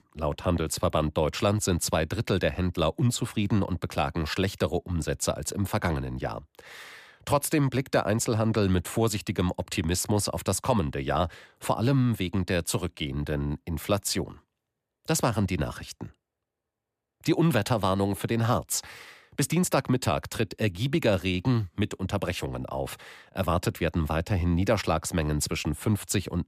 Laut Handelsverband Deutschland sind zwei Drittel der Händler unzufrieden und beklagen schlechtere Umsätze als im vergangenen Jahr. Trotzdem blickt der Einzelhandel mit vorsichtigem Optimismus auf das kommende Jahr, vor allem wegen der zurückgehenden Inflation. Das waren die Nachrichten. Die Unwetterwarnung für den Harz. Bis Dienstagmittag tritt ergiebiger Regen mit Unterbrechungen auf. Erwartet werden weiterhin Niederschlagsmengen zwischen 50 und